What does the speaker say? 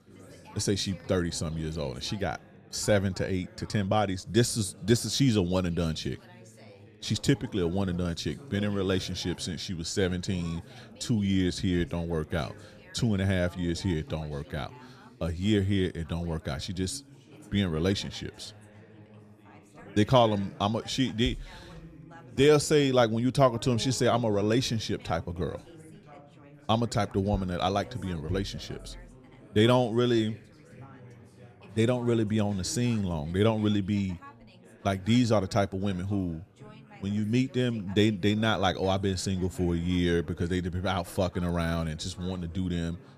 Let's say she's thirty some years old, and she got seven to eight to ten bodies. This is this is she's a one and done chick. She's typically a one and done chick. Been in relationships since she was seventeen. Two years here, it don't work out. Two and a half years here, it don't work out. A year here, it don't work out. She just be in relationships. They call them. I'm a she. They, they'll say like when you talking to them She say I'm a relationship type of girl. I'm a type of woman that I like to be in relationships. They don't really they don't really be on the scene long. They don't really be like these are the type of women who when you meet them, they they not like, oh, I've been single for a year because they're be out fucking around and just wanting to do them.